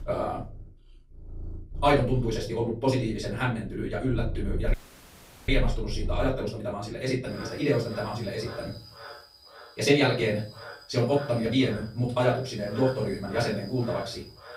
Äh, aidon tuntuisesti ollut positiivisen hämmentynyt ja yllättynyt ja riemastunut siitä ajattelusta, mitä mä oon sille esittänyt ja niistä ideoista, mitä mä oon sille esittänyt. Ja sen jälkeen se on ottanut ja vienyt mut ajatuksineen johtoryhmän jäsenten kuultavaksi